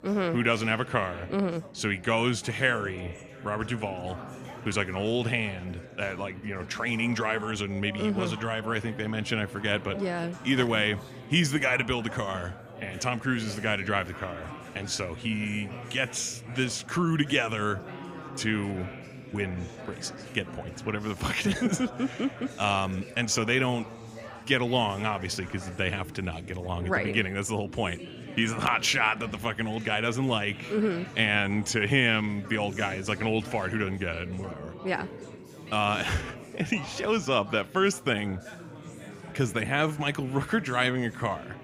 who doesn't have a car mm-hmm. so he goes to Harry Robert Duvall. who's like an old hand that like you know training drivers and maybe mm-hmm. he was a driver i think they mentioned i forget but yeah. either way he's the guy to build the car and Tom Cruise is the guy to drive the car and so he gets this crew together to win races get points whatever the fuck it is um and so they don't Get along, obviously, because they have to not get along at right. the beginning. That's the whole point. He's a hot shot that the fucking old guy doesn't like. Mm-hmm. And to him, the old guy is like an old fart who doesn't get it and whatever. Yeah. Uh, and he shows up, that first thing, because they have Michael Rooker driving a car.